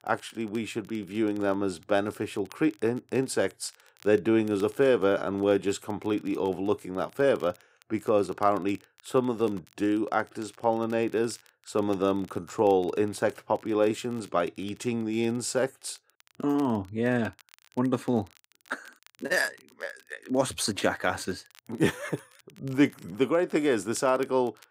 actually we should be viewing them as beneficial cre- in- insects. They're doing us a favor, and we're just completely overlooking that favor because apparently some of them do act as pollinators, some of them control insect populations by eating the insects. Oh, yeah. Wonderful. Yeah, wasps are jackasses. the the great thing is this article.